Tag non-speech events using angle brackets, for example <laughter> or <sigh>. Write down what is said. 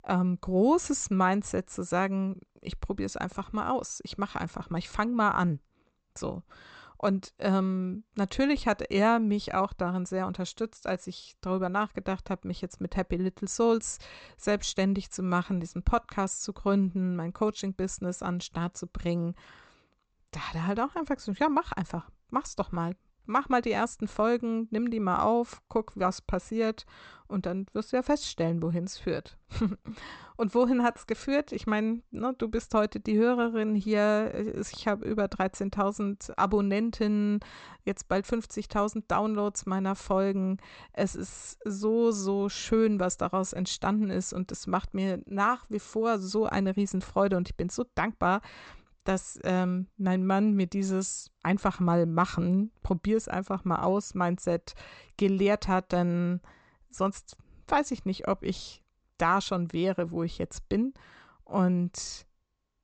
ähm, großes Mindset zu sagen: Ich probiere es einfach mal aus, ich mache einfach mal, ich fange mal an. So. Und ähm, natürlich hat er mich auch darin sehr unterstützt, als ich darüber nachgedacht habe, mich jetzt mit Happy Little Souls selbstständig zu machen, diesen Podcast zu gründen, mein Coaching-Business an den Start zu bringen, da hat er halt auch einfach gesagt, ja, mach einfach, mach's doch mal. Mach mal die ersten Folgen, nimm die mal auf, guck, was passiert und dann wirst du ja feststellen, wohin es führt. <laughs> und wohin hat es geführt? Ich meine, ne, du bist heute die Hörerin hier. Ich habe über 13.000 Abonnenten, jetzt bald 50.000 Downloads meiner Folgen. Es ist so, so schön, was daraus entstanden ist und es macht mir nach wie vor so eine Riesenfreude und ich bin so dankbar dass ähm, mein Mann mir dieses einfach mal machen, probier es einfach mal aus, Mindset gelehrt hat, denn sonst weiß ich nicht, ob ich da schon wäre, wo ich jetzt bin. Und